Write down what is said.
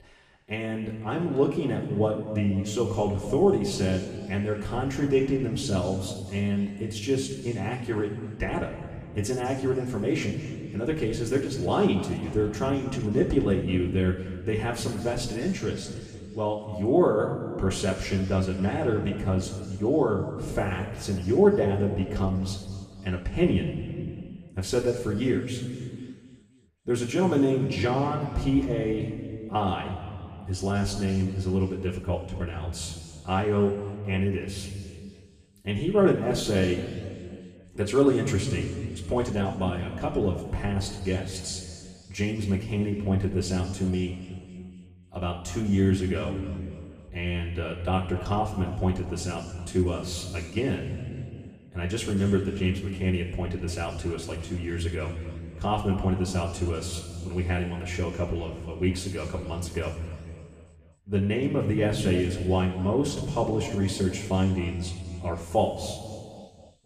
and i'm looking at what the so-called authority said and they're contradicting themselves and it's just inaccurate data it's inaccurate information in other cases they're just lying to you they're trying to manipulate you they're, they have some vested interest well your perception doesn't matter because your facts and your data becomes an opinion I've said that for years. There's a gentleman named John P.A.I. His last name is a little bit difficult to pronounce Ioanidis, And he wrote an essay that's really interesting. It was pointed out by a couple of past guests. James McCanny pointed this out to me about two years ago, and uh, Dr. Kaufman pointed this out to us again. And I just remembered that James McCannie had pointed this out to us like two years ago. Kaufman pointed this out to us when we had him on the show a couple of weeks ago, a couple months ago. The name of the essay is "Why Most Published Research Findings Are False,"